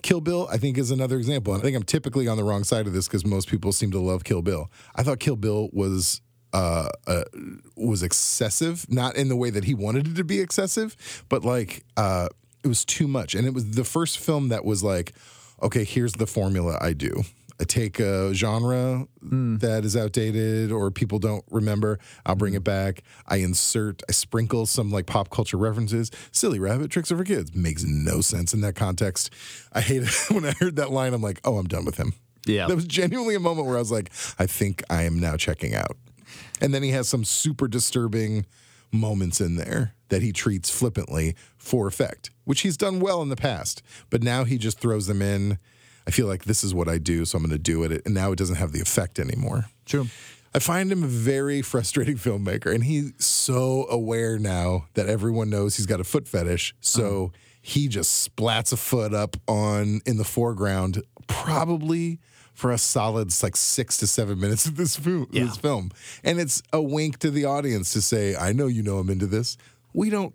Kill Bill, I think, is another example. And I think I'm typically on the wrong side of this because most people seem to love Kill Bill. I thought Kill Bill was uh, uh, was excessive, not in the way that he wanted it to be excessive, but like uh, it was too much. And it was the first film that was like, okay, here's the formula I do. I take a genre mm. that is outdated or people don't remember. I'll bring it back. I insert, I sprinkle some like pop culture references. Silly rabbit tricks over kids makes no sense in that context. I hate it when I heard that line, I'm like, oh, I'm done with him. Yeah. There was genuinely a moment where I was like, I think I am now checking out. And then he has some super disturbing moments in there that he treats flippantly for effect, which he's done well in the past, but now he just throws them in. I feel like this is what I do, so I'm gonna do it. And now it doesn't have the effect anymore. True. Sure. I find him a very frustrating filmmaker. And he's so aware now that everyone knows he's got a foot fetish. So um. he just splats a foot up on in the foreground, probably for a solid like six to seven minutes of this, foo- yeah. this film. And it's a wink to the audience to say, I know you know I'm into this. We don't